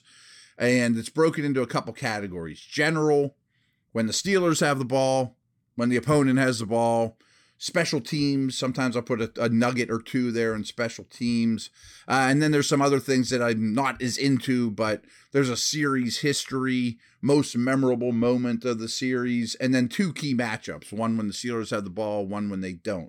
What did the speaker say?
and it's broken into a couple categories. General, when the Steelers have the ball, when the opponent has the ball, Special teams, sometimes I'll put a, a nugget or two there in special teams. Uh, and then there's some other things that I'm not as into, but there's a series history, most memorable moment of the series, and then two key matchups, one when the Steelers have the ball, one when they